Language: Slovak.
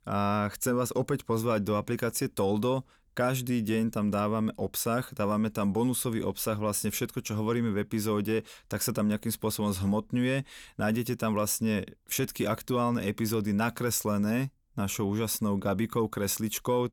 A chcem vás opäť pozvať do aplikácie Toldo každý deň tam dávame obsah, dávame tam bonusový obsah, vlastne všetko, čo hovoríme v epizóde, tak sa tam nejakým spôsobom zhmotňuje. Nájdete tam vlastne všetky aktuálne epizódy nakreslené našou úžasnou Gabikou, kresličkou